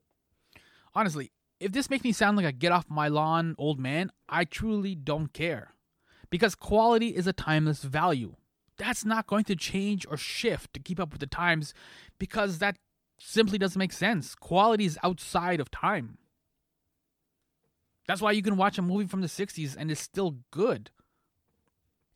Honestly, if this makes me sound like a get off my lawn old man, I truly don't care. Because quality is a timeless value. That's not going to change or shift to keep up with the times because that simply doesn't make sense. Quality is outside of time. That's why you can watch a movie from the 60s and it's still good.